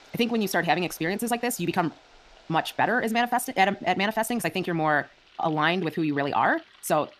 I think when you start having experiences like this, you become much better as manifesting at, at manifesting because I think you're more aligned with who you really are. So